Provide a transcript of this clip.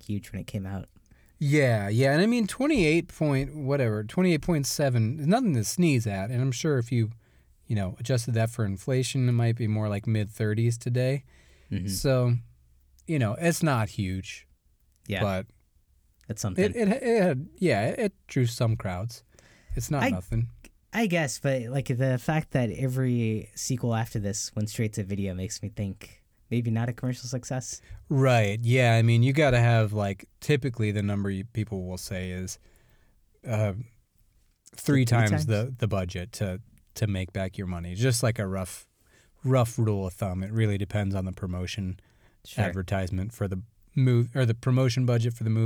huge when it came out. Yeah. Yeah. And I mean, twenty eight point whatever. Twenty eight point seven. Nothing to sneeze at. And I'm sure if you you know adjusted that for inflation it might be more like mid 30s today mm-hmm. so you know it's not huge yeah but it's something it, it, it had, yeah it drew some crowds it's not I, nothing i guess but like the fact that every sequel after this went straight to video makes me think maybe not a commercial success right yeah i mean you got to have like typically the number you, people will say is uh, three, 3 times, times? The, the budget to to make back your money, just like a rough, rough rule of thumb, it really depends on the promotion, sure. advertisement for the move or the promotion budget for the